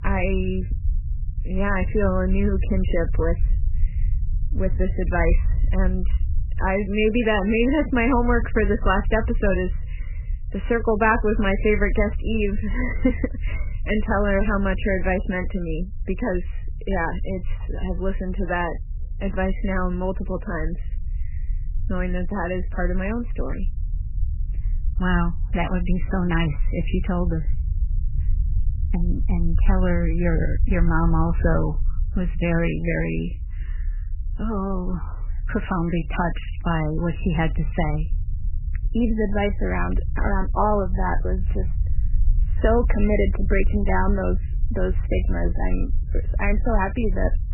i yeah i feel a new kinship with with this advice and i maybe that maybe that's my homework for this last episode is to circle back with my favorite guest Eve and tell her how much her advice meant to me because yeah it's i've listened to that advice now multiple times Knowing that that is part of my own story. Wow, that would be so nice if you told her and, and tell her your your mom also was very very oh profoundly touched by what she had to say. Eve's advice around around all of that was just so committed to breaking down those those stigmas. I'm I'm so happy that